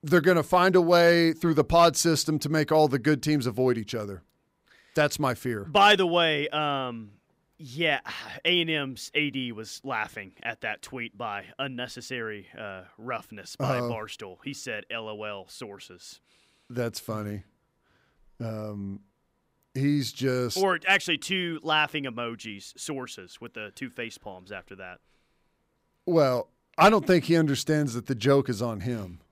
They're going to find a way through the pod system to make all the good teams avoid each other. That's my fear. By the way, um, yeah, A and M's AD was laughing at that tweet by unnecessary uh, roughness by uh, Barstool. He said, "LOL, sources." That's funny. Um, he's just or actually two laughing emojis, sources with the two face palms after that. Well, I don't think he understands that the joke is on him